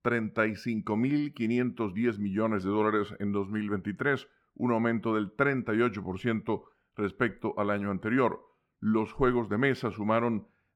35.510 millones de dólares en 2023, un aumento del 38% respecto al año anterior. Los juegos de mesa sumaron